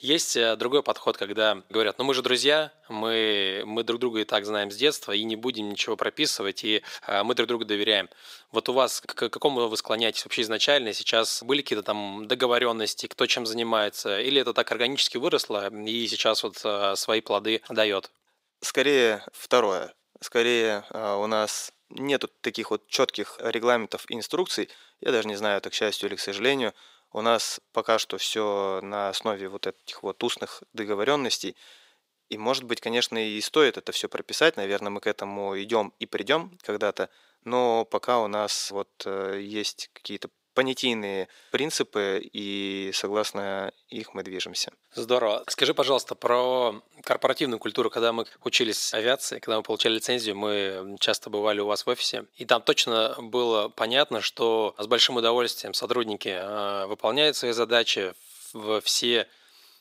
Есть другой подход, когда говорят, ну мы же друзья, мы, мы друг друга и так знаем с детства, и не будем ничего прописывать, и мы друг другу доверяем. Вот у вас, к какому вы склоняетесь вообще изначально? Сейчас были какие-то там договоренности, кто чем занимается? Или это так органически выросло, и сейчас вот свои плоды дает? Скорее, второе. Скорее, у нас нет таких вот четких регламентов и инструкций. Я даже не знаю, это к счастью или к сожалению. У нас пока что все на основе вот этих вот устных договоренностей. И, может быть, конечно, и стоит это все прописать. Наверное, мы к этому идем и придем когда-то. Но пока у нас вот есть какие-то понятийные принципы, и согласно их мы движемся. Здорово. Скажи, пожалуйста, про корпоративную культуру. Когда мы учились авиации, когда мы получали лицензию, мы часто бывали у вас в офисе, и там точно было понятно, что с большим удовольствием сотрудники выполняют свои задачи, в все